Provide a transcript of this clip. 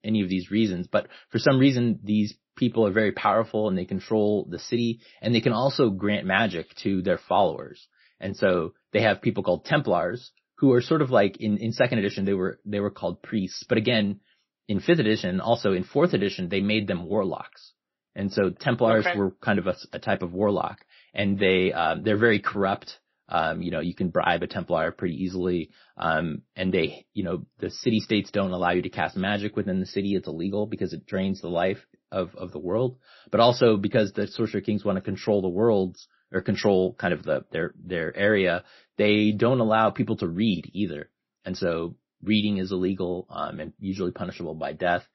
any of these reasons but for some reason these people are very powerful and they control the city and they can also grant magic to their followers and so they have people called templars who are sort of like in, in second edition they were they were called priests, but again, in fifth edition, also in fourth edition, they made them warlocks, and so Templars okay. were kind of a, a type of warlock. And they um, they're very corrupt. Um, you know, you can bribe a Templar pretty easily. Um, and they, you know, the city states don't allow you to cast magic within the city; it's illegal because it drains the life of of the world. But also because the sorcerer kings want to control the worlds or control kind of the their their area they don't allow people to read either and so reading is illegal um, and usually punishable by death